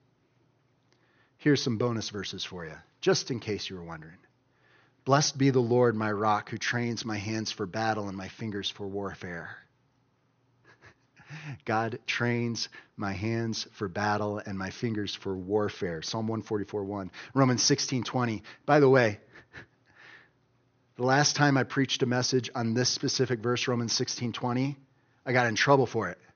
Here's some bonus verses for you, just in case you were wondering. Blessed be the Lord, my rock, who trains my hands for battle and my fingers for warfare. God trains my hands for battle and my fingers for warfare. Psalm 144, one. Romans 16.20. By the way, the last time I preached a message on this specific verse, Romans 16.20, I got in trouble for it.